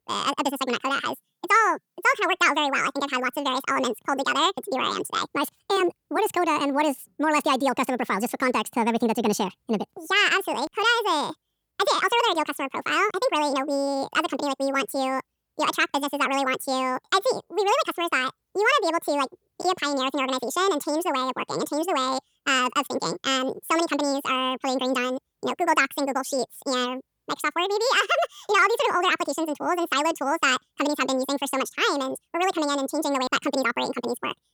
uh, a business segment at Coda has it's all. It's all kind of worked out very well. I think I've had lots of various elements pulled together to be where I am today. Nice. And what is Coda and what is more or less the ideal customer profile, just for context of everything that you're going to share in a bit? Yeah, absolutely. Coda is a, I'd say, I'll start with our ideal customer profile. I think really, you know, we as a company, like we want to, you know, attract businesses that really want to, I'd say we really like customers that you want to be able to like, be a pioneer within your organization and change the way of working and change the way of, of thinking. And um, so many companies are probably ingrained on, you know, Google Docs and Google Sheets and or Microsoft Word, maybe, um, you know, all these sort of older applications and tools and siloed tools that companies have been using for so much time. And we're really coming in and changing the way that companies operate and companies work.